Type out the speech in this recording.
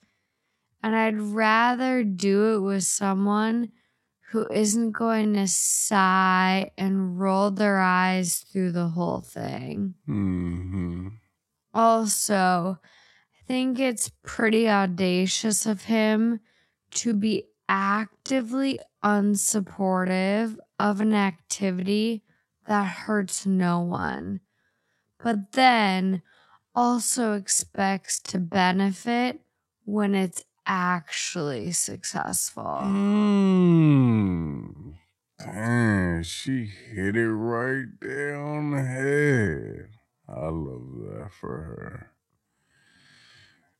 And I'd rather do it with someone. Who isn't going to sigh and roll their eyes through the whole thing? Mm-hmm. Also, I think it's pretty audacious of him to be actively unsupportive of an activity that hurts no one, but then also expects to benefit when it's actually successful. Mm. Damn, she hit it right there on the head. I love that for her.